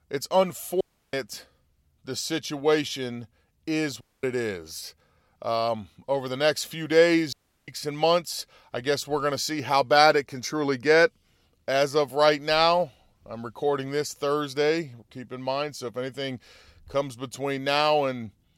It's unfortunate the situation is what it is. Um, over the next few days, weeks, and months, I guess we're going to see how bad it can truly get. As of right now, I'm recording this Thursday, keep in mind. So if anything comes between now and